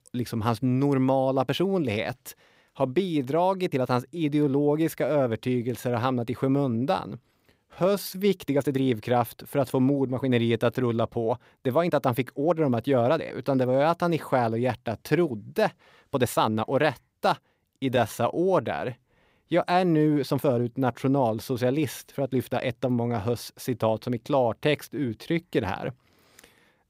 liksom hans normala personlighet, har bidragit till att hans ideologiska övertygelser har hamnat i skymundan. Höss viktigaste drivkraft för att få mordmaskineriet att rulla på det var inte att han fick order om att göra det utan det var ju att han i själ och hjärta trodde på det sanna och rätta i dessa order. Jag är nu som förut nationalsocialist för att lyfta ett av många Höss citat som i klartext uttrycker det här.